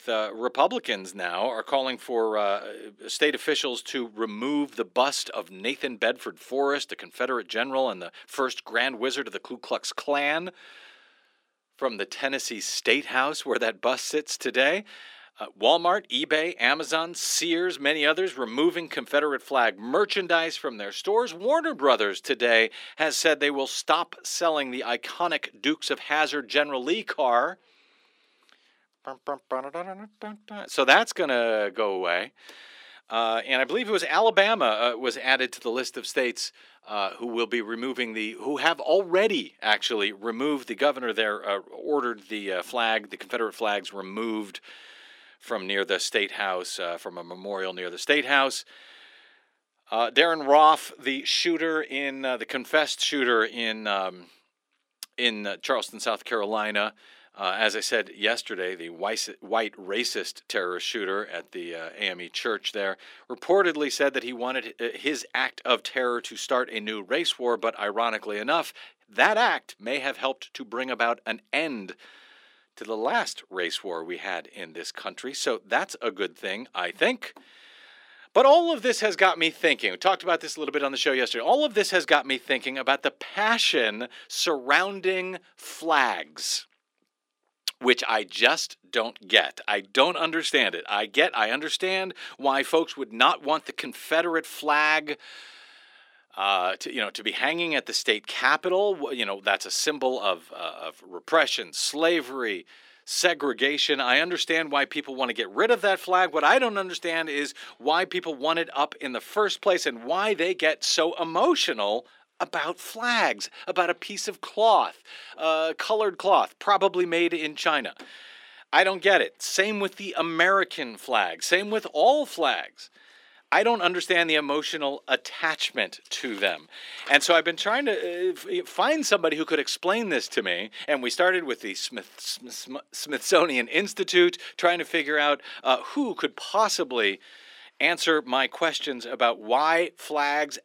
uh, Republicans now, are calling for uh, state officials to remove the bust of Nathan Bedford Forrest, a Confederate general and the first grand wizard of the Ku Klux Klan, from the Tennessee State House where that bust sits today. Uh, walmart, ebay, amazon, sears, many others, removing confederate flag merchandise from their stores. warner brothers today has said they will stop selling the iconic dukes of hazard general lee car. so that's going to go away. Uh, and i believe it was alabama uh, was added to the list of states uh, who will be removing the, who have already actually removed the governor there uh, ordered the uh, flag, the confederate flags removed from near the state house, uh, from a memorial near the state house. Uh, darren roth, the shooter, in, uh, the confessed shooter in, um, in uh, charleston, south carolina, uh, as i said yesterday, the white racist terrorist shooter at the uh, ame church there, reportedly said that he wanted his act of terror to start a new race war, but ironically enough, that act may have helped to bring about an end. To the last race war we had in this country. So that's a good thing, I think. But all of this has got me thinking. We talked about this a little bit on the show yesterday. All of this has got me thinking about the passion surrounding flags, which I just don't get. I don't understand it. I get, I understand why folks would not want the Confederate flag. Uh, to, you know to be hanging at the state capitol you know that's a symbol of, uh, of repression slavery segregation i understand why people want to get rid of that flag what i don't understand is why people want it up in the first place and why they get so emotional about flags about a piece of cloth uh, colored cloth probably made in china i don't get it same with the american flag same with all flags i don't understand the emotional attachment to them and so i've been trying to uh, find somebody who could explain this to me and we started with the smithsonian institute trying to figure out uh, who could possibly answer my questions about why flags